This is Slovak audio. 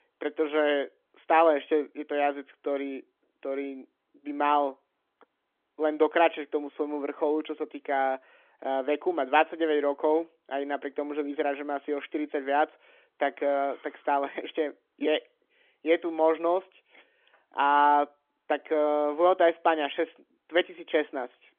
pretože stále ešte je to jazyc, ktorý, ktorý by mal len dokračať k tomu svojmu vrcholu, čo sa týka uh, veku. Má 29 rokov, aj napriek tomu, že vyzerá, že má asi o 40 viac, tak, tak stále ešte je, je, tu možnosť. A tak uh, Vuelta España 2016,